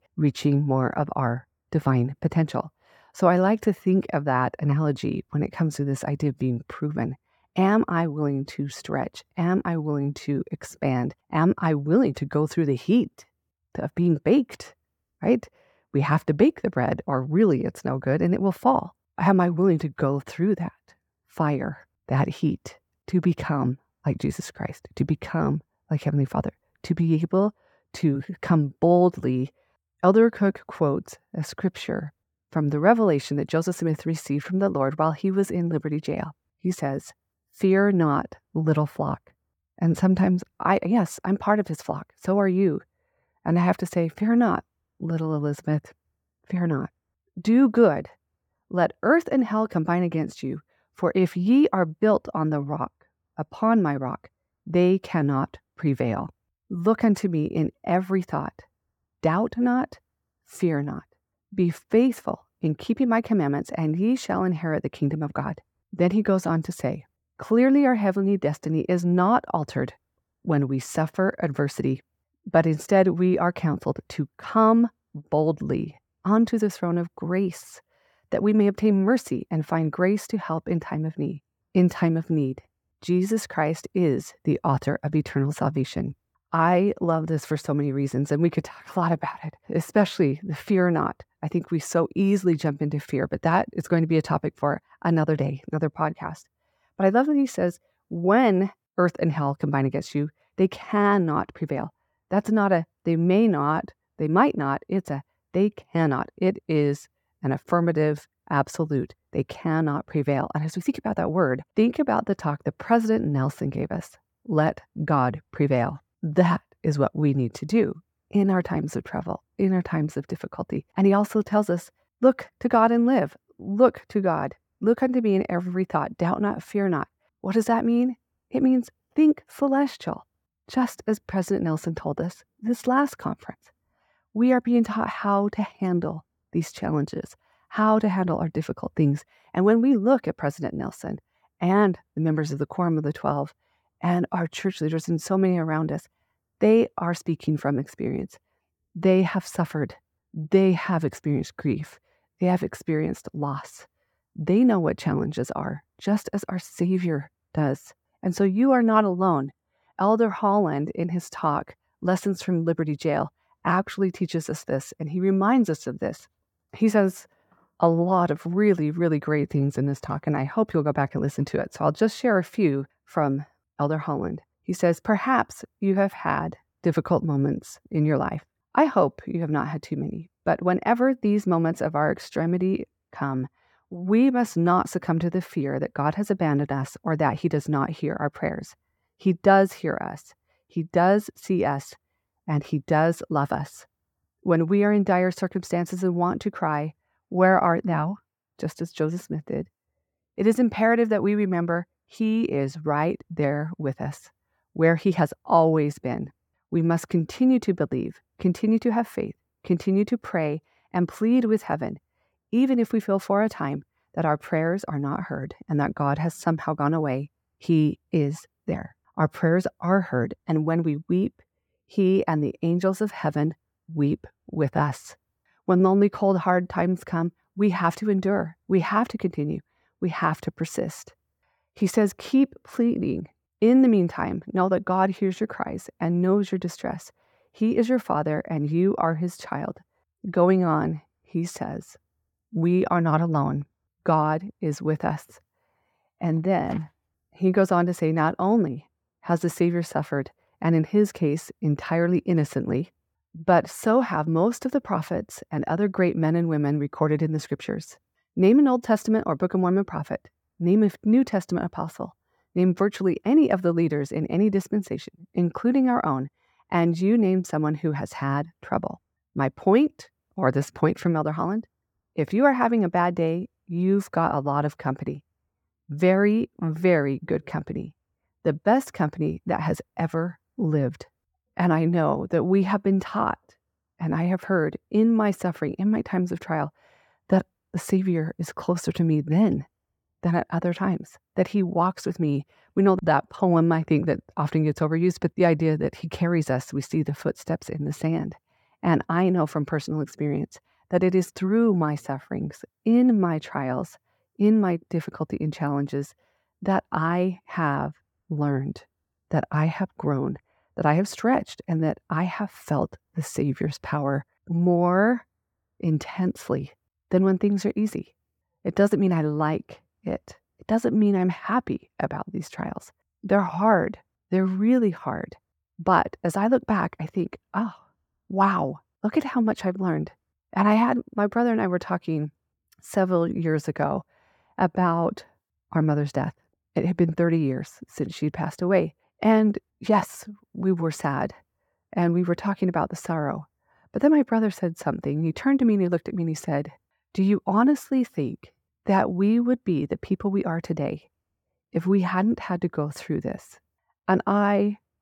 reaching more of our divine potential. So, I like to think of that analogy when it comes to this idea of being proven. Am I willing to stretch? Am I willing to expand? Am I willing to go through the heat of being baked? Right? We have to bake the bread, or really, it's no good and it will fall. Am I willing to go through that? fire that heat to become like jesus christ to become like heavenly father to be able to come boldly elder cook quotes a scripture from the revelation that joseph smith received from the lord while he was in liberty jail he says fear not little flock and sometimes i yes i'm part of his flock so are you and i have to say fear not little elizabeth fear not do good let earth and hell combine against you for if ye are built on the rock, upon my rock, they cannot prevail. Look unto me in every thought. Doubt not, fear not. Be faithful in keeping my commandments, and ye shall inherit the kingdom of God. Then he goes on to say Clearly, our heavenly destiny is not altered when we suffer adversity, but instead, we are counseled to come boldly unto the throne of grace. That we may obtain mercy and find grace to help in time of need. In time of need, Jesus Christ is the author of eternal salvation. I love this for so many reasons, and we could talk a lot about it, especially the fear not. I think we so easily jump into fear, but that is going to be a topic for another day, another podcast. But I love that he says, when earth and hell combine against you, they cannot prevail. That's not a they may not, they might not, it's a they cannot. It is and affirmative, absolute. They cannot prevail. And as we think about that word, think about the talk that President Nelson gave us let God prevail. That is what we need to do in our times of trouble, in our times of difficulty. And he also tells us look to God and live. Look to God. Look unto me in every thought. Doubt not, fear not. What does that mean? It means think celestial, just as President Nelson told us this last conference. We are being taught how to handle. These challenges, how to handle our difficult things. And when we look at President Nelson and the members of the Quorum of the 12 and our church leaders and so many around us, they are speaking from experience. They have suffered. They have experienced grief. They have experienced loss. They know what challenges are, just as our Savior does. And so you are not alone. Elder Holland, in his talk, Lessons from Liberty Jail, actually teaches us this and he reminds us of this. He says a lot of really, really great things in this talk, and I hope you'll go back and listen to it. So I'll just share a few from Elder Holland. He says, Perhaps you have had difficult moments in your life. I hope you have not had too many. But whenever these moments of our extremity come, we must not succumb to the fear that God has abandoned us or that He does not hear our prayers. He does hear us, He does see us, and He does love us. When we are in dire circumstances and want to cry, Where art thou? Just as Joseph Smith did, it is imperative that we remember He is right there with us, where He has always been. We must continue to believe, continue to have faith, continue to pray and plead with heaven, even if we feel for a time that our prayers are not heard and that God has somehow gone away. He is there. Our prayers are heard. And when we weep, He and the angels of heaven. Weep with us. When lonely, cold, hard times come, we have to endure. We have to continue. We have to persist. He says, Keep pleading. In the meantime, know that God hears your cries and knows your distress. He is your father and you are his child. Going on, he says, We are not alone. God is with us. And then he goes on to say, Not only has the Savior suffered, and in his case, entirely innocently, but so have most of the prophets and other great men and women recorded in the scriptures. Name an Old Testament or Book of Mormon prophet, name a New Testament apostle, name virtually any of the leaders in any dispensation, including our own, and you name someone who has had trouble. My point, or this point from Melder Holland if you are having a bad day, you've got a lot of company. Very, very good company. The best company that has ever lived. And I know that we have been taught, and I have heard in my suffering, in my times of trial, that the Savior is closer to me then than at other times, that He walks with me. We know that poem, I think, that often gets overused, but the idea that He carries us, we see the footsteps in the sand. And I know from personal experience that it is through my sufferings, in my trials, in my difficulty and challenges, that I have learned, that I have grown. That I have stretched and that I have felt the Savior's power more intensely than when things are easy. It doesn't mean I like it. It doesn't mean I'm happy about these trials. They're hard, they're really hard. But as I look back, I think, oh, wow, look at how much I've learned. And I had my brother and I were talking several years ago about our mother's death. It had been 30 years since she'd passed away. And Yes, we were sad and we were talking about the sorrow. But then my brother said something. He turned to me and he looked at me and he said, Do you honestly think that we would be the people we are today if we hadn't had to go through this? And I